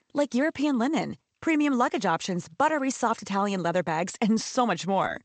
like european linen premium luggage options buttery soft italian leather bags and so much more